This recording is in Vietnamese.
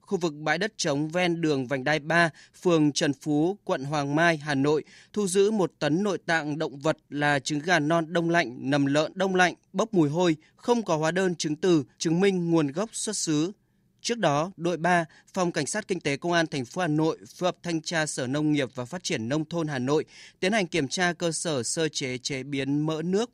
khu vực bãi đất trống ven đường vành đai 3, phường Trần Phú, quận Hoàng Mai, Hà Nội, thu giữ một tấn nội tạng động vật là trứng gà non đông lạnh, nầm lợn đông lạnh, bốc mùi hôi, không có hóa đơn chứng từ chứng minh nguồn gốc xuất xứ. Trước đó, đội 3, Phòng Cảnh sát kinh tế Công an thành phố Hà Nội phối hợp thanh tra Sở Nông nghiệp và Phát triển nông thôn Hà Nội tiến hành kiểm tra cơ sở sơ chế chế biến mỡ nước